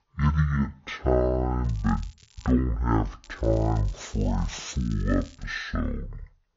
idiot time, but don't have time for a full episode.